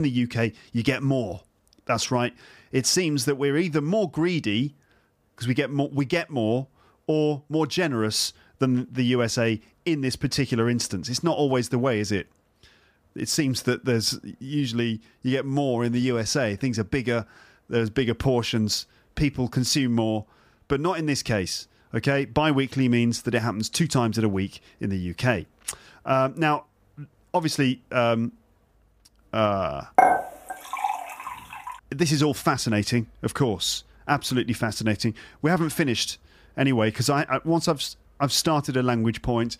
the UK you get more. That's right. It seems that we're either more greedy because we get more we get more or more generous. Than the USA in this particular instance. It's not always the way, is it? It seems that there's usually, you get more in the USA. Things are bigger, there's bigger portions, people consume more, but not in this case. Okay, bi weekly means that it happens two times in a week in the UK. Uh, now, obviously, um, uh, this is all fascinating, of course, absolutely fascinating. We haven't finished anyway, because I, I once I've i've started a language point